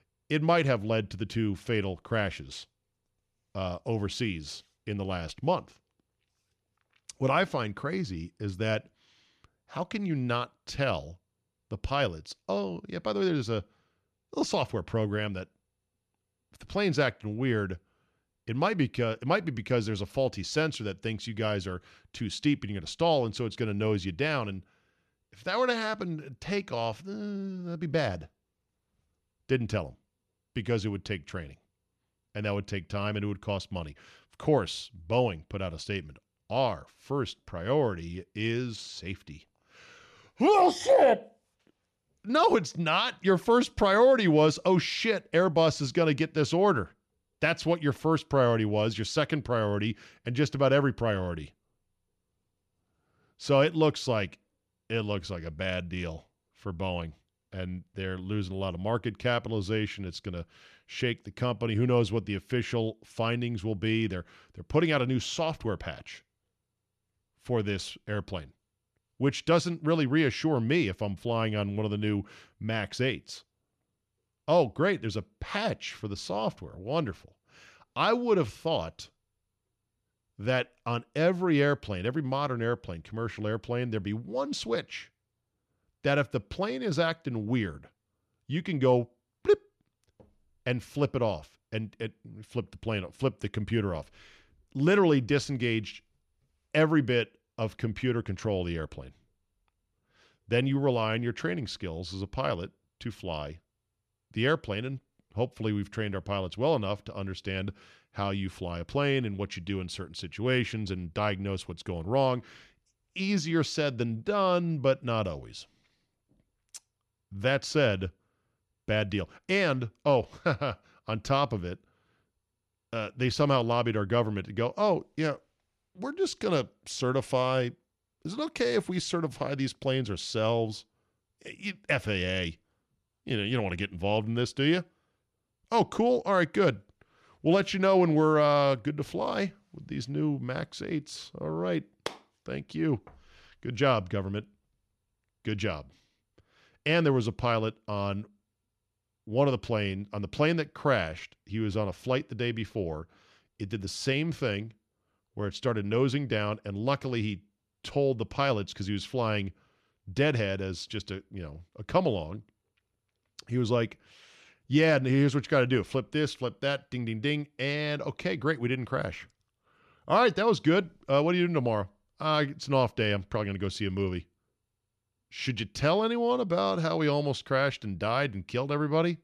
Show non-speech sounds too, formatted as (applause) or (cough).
It might have led to the two fatal crashes uh, overseas in the last month. What I find crazy is that. How can you not tell the pilots? Oh, yeah. By the way, there's a little software program that, if the plane's acting weird, it might be co- it might be because there's a faulty sensor that thinks you guys are too steep and you're gonna stall, and so it's gonna nose you down. And if that were to happen, takeoff eh, that'd be bad. Didn't tell them because it would take training, and that would take time, and it would cost money. Of course, Boeing put out a statement: Our first priority is safety. Oh shit. No, it's not. Your first priority was, "Oh shit, Airbus is going to get this order." That's what your first priority was. Your second priority and just about every priority. So it looks like it looks like a bad deal for Boeing and they're losing a lot of market capitalization. It's going to shake the company. Who knows what the official findings will be. They're they're putting out a new software patch for this airplane. Which doesn't really reassure me if I'm flying on one of the new MAX 8s. Oh, great. There's a patch for the software. Wonderful. I would have thought that on every airplane, every modern airplane, commercial airplane, there'd be one switch that if the plane is acting weird, you can go blip and flip it off and flip the plane off, flip the computer off. Literally disengaged every bit. Of computer control of the airplane, then you rely on your training skills as a pilot to fly the airplane, and hopefully we've trained our pilots well enough to understand how you fly a plane and what you do in certain situations and diagnose what's going wrong. Easier said than done, but not always. That said, bad deal. And oh, (laughs) on top of it, uh, they somehow lobbied our government to go. Oh, yeah. We're just gonna certify is it okay if we certify these planes ourselves FAA you know you don't want to get involved in this do you? Oh cool all right good. We'll let you know when we're uh, good to fly with these new max eights. All right. thank you. Good job government. Good job. And there was a pilot on one of the plane on the plane that crashed. he was on a flight the day before. It did the same thing where it started nosing down and luckily he told the pilots because he was flying deadhead as just a you know a come-along he was like yeah here's what you got to do flip this flip that ding ding ding and okay great we didn't crash all right that was good uh, what are you doing tomorrow uh, it's an off day i'm probably going to go see a movie should you tell anyone about how we almost crashed and died and killed everybody